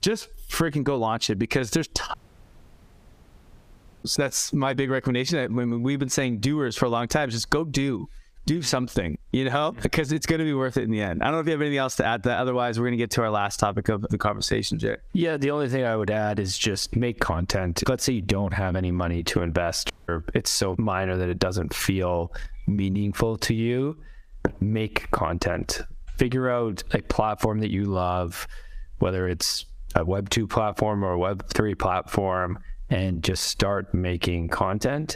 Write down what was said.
just freaking go launch it because there's tons grows. That's my big recommendation. We've been saying doers for a long time, just go do. Do something, you know, because it's going to be worth it in the end. I don't know if you have anything else to add. To that otherwise, we're going to get to our last topic of the conversation, Jay. Yeah, the only thing I would add is just make content. Let's say you don't have any money to invest, it's so minor that it doesn't feel meaningful to you. Make content. Figure out a platform that you love, whether it's a Web two platform or a Web three platform, and just start making content.